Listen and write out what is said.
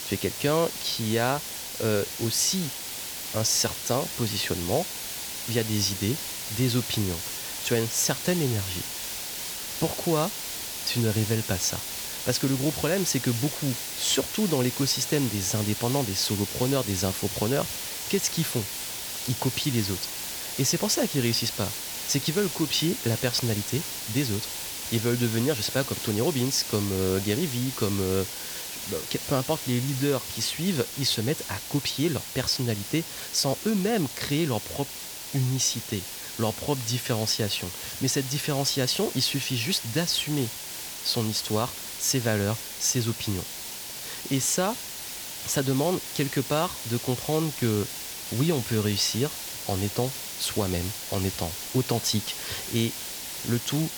Tu es quelqu'un qui a euh, aussi un certain positionnement via des idées, des opinions. Tu as une certaine énergie. Pourquoi tu ne révèles pas ça Parce que le gros problème, c'est que beaucoup, surtout dans l'écosystème des indépendants, des solopreneurs, des infopreneurs, qu'est-ce qu'ils font Ils copient les autres. Et c'est pour ça qu'ils réussissent pas. C'est qu'ils veulent copier la personnalité des autres. Ils veulent devenir, je sais pas, comme Tony Robbins, comme Gary Vee, comme peu importe les leaders qui suivent. Ils se mettent à copier leur personnalité sans eux-mêmes créer leur propre unicité, leur propre différenciation. Mais cette différenciation, il suffit juste d'assumer son histoire, ses valeurs, ses opinions. Et ça, ça demande quelque part de comprendre que oui, on peut réussir en étant soi-même en étant authentique et le tout